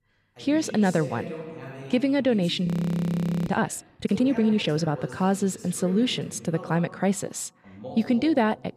here's another one giving a donation to us to continue bringing you shows about the causes and solutions to the climate crisis you can do that at